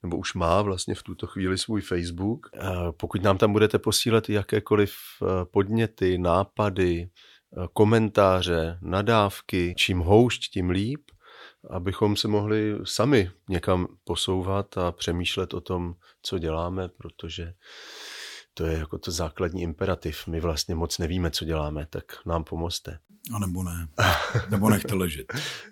nebo už má vlastně v tuto chvíli svůj Facebook. Pokud nám tam budete posílat jakékoliv podněty, nápady, komentáře, nadávky, čím houšť, tím líp abychom se mohli sami někam posouvat a přemýšlet o tom, co děláme, protože to je jako to základní imperativ. My vlastně moc nevíme, co děláme, tak nám pomozte. A nebo ne. nebo nechte ležet.